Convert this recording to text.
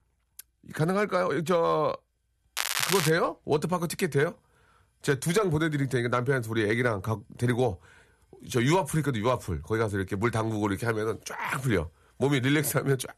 가능할까요 저 그거 돼요 워터파크 티켓 돼요 제가 두장 보내드릴 테니까 남편한테 우리 애기랑 데리고 저유아프이거도 유아풀 거기 가서 이렇게 물 당구고 이렇게 하면은 쫙 풀려 몸이 릴렉스하면